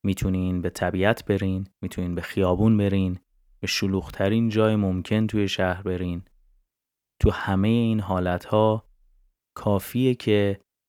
میتونین به طبیعت برین میتونین به خیابون برین به شلوخترین جای ممکن توی شهر برین تو همه این حالتها کافیه که